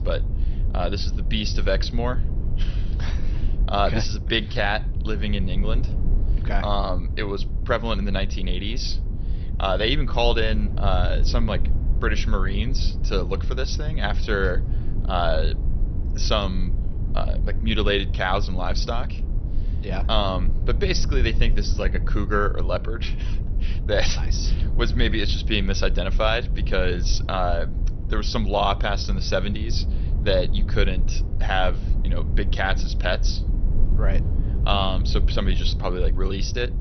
But uh, this is the beast of Exmoor. Uh, okay. This is a big cat living in England. Okay. Um, it was prevalent in the 1980s. Uh, they even called in uh, some like British Marines to look for this thing after uh, some. Uh, like mutilated cows and livestock, yeah. Um, but basically, they think this is like a cougar or leopard that That's nice. was maybe it's just being misidentified because uh, there was some law passed in the seventies that you couldn't have you know big cats as pets, right? Um, so somebody just probably like released it,